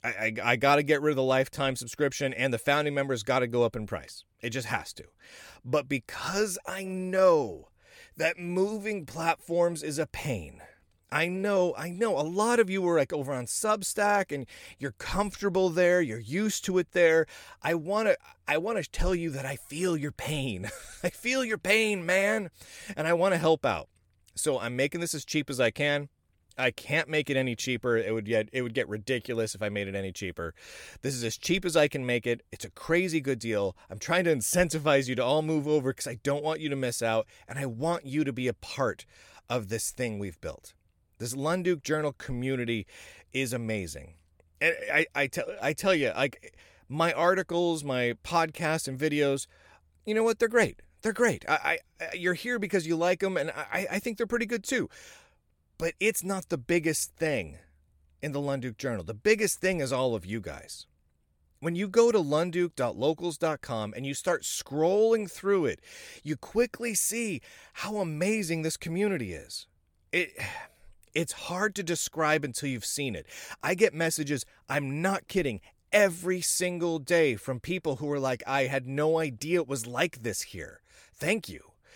i, I, I got to get rid of the lifetime subscription and the founding members got to go up in price it just has to but because i know that moving platforms is a pain I know I know a lot of you were like over on Substack and you're comfortable there, you're used to it there. I want to I want to tell you that I feel your pain. I feel your pain, man, and I want to help out. So I'm making this as cheap as I can. I can't make it any cheaper. It would get yeah, it would get ridiculous if I made it any cheaper. This is as cheap as I can make it. It's a crazy good deal. I'm trying to incentivize you to all move over cuz I don't want you to miss out and I want you to be a part of this thing we've built. This Lunduke Journal community is amazing. And I, I tell I tell you, like my articles, my podcasts, and videos, you know what? They're great. They're great. I, I You're here because you like them, and I, I think they're pretty good too. But it's not the biggest thing in the Lunduke Journal. The biggest thing is all of you guys. When you go to lunduke.locals.com and you start scrolling through it, you quickly see how amazing this community is. It. It's hard to describe until you've seen it. I get messages. I'm not kidding. Every single day from people who are like, I had no idea it was like this here. Thank you,